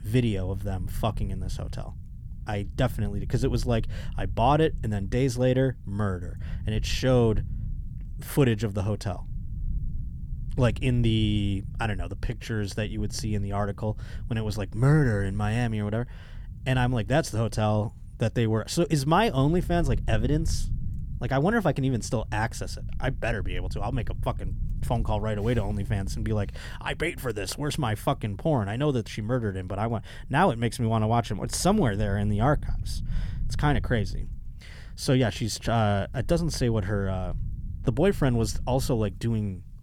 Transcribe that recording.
video of them fucking in this hotel. I definitely because it was like I bought it and then days later murder and it showed footage of the hotel like in the I don't know the pictures that you would see in the article when it was like murder in Miami or whatever and I'm like that's the hotel that they were so is my only fans like evidence like I wonder if I can even still access it I better be able to I'll make a fucking. Phone call right away to OnlyFans and be like, "I paid for this. Where's my fucking porn? I know that she murdered him, but I want now. It makes me want to watch him. It's somewhere there in the archives. It's kind of crazy. So yeah, she's. uh It doesn't say what her uh the boyfriend was also like doing